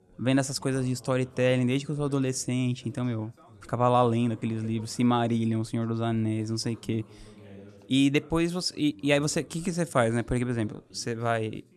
Vendo essas coisas de storytelling desde que eu sou adolescente. Então, eu ficava lá lendo aqueles que livros, Simarillion, Se o Senhor dos Anéis, não sei o quê. E depois você. E, e aí você. O que, que você faz, né? Porque, por exemplo, você vai.